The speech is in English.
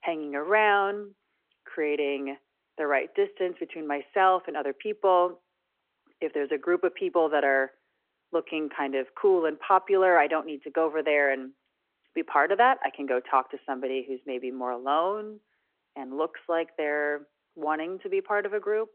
hanging around, creating the right distance between myself and other people. If there's a group of people that are looking kind of cool and popular, I don't need to go over there and be part of that. I can go talk to somebody who's maybe more alone and looks like they're wanting to be part of a group.